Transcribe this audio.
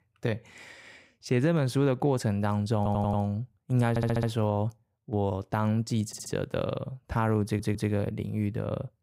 对，写这本书的过程当中，应该说我当记者的踏入这个领域的